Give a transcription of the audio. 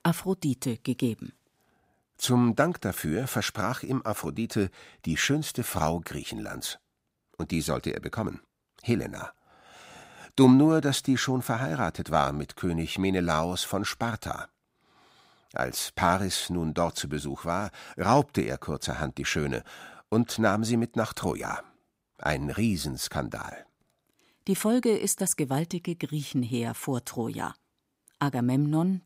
Aphrodite, gegeben. Zum Dank dafür versprach ihm Aphrodite die schönste Frau Griechenlands. Und die sollte er bekommen, Helena. Dumm nur, dass die schon verheiratet war mit König Menelaos von Sparta, als paris nun dort zu besuch war raubte er kurzerhand die schöne und nahm sie mit nach troja ein riesenskandal die folge ist das gewaltige griechenheer vor troja agamemnon